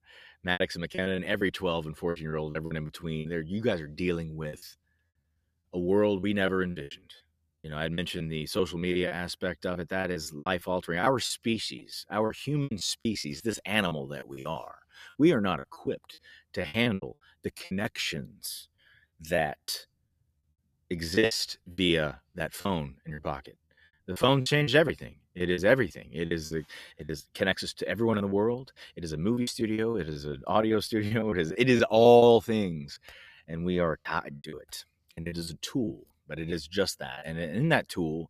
maddox and mckenna and every 12 and 14 year old everyone in between you guys are dealing with a world we never envisioned you know i'd mentioned the social media aspect of it that is life altering our species our human species this animal that we are we are not equipped to handle the connections that Exist via that phone in your pocket. The phone's changed everything. It is everything. It is a, it is connects us to everyone in the world. It is a movie studio. It is an audio studio. It is it is all things, and we are tied to it. And it is a tool, but it is just that. And in that tool,